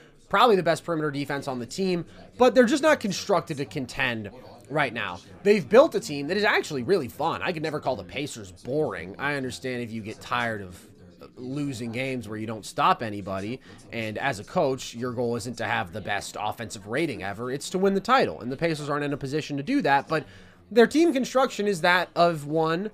probably the best perimeter defense on the team, but they're just not constructed to contend. Right now, they've built a team that is actually really fun. I could never call the Pacers boring. I understand if you get tired of losing games where you don't stop anybody. And as a coach, your goal isn't to have the best offensive rating ever, it's to win the title. And the Pacers aren't in a position to do that. But their team construction is that of one